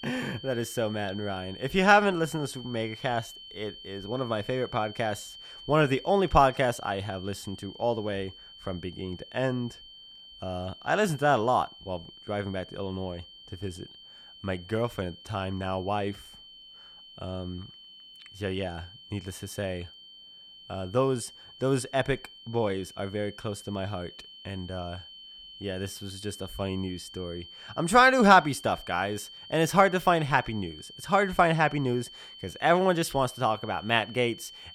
that is so Matt and Ryan. If you haven't listened to Super Mega it is one of my favorite podcasts, one of the only podcasts I have listened to all the way from beginning to end. Uh, I listened to that a lot while driving back to Illinois to visit my girlfriend at the time now wife um, yeah yeah needless to say uh, those those epic boys are very close to my heart and uh, yeah this was just a funny news story i'm trying to do happy stuff guys and it's hard to find happy news it's hard to find happy news because everyone just wants to talk about matt gates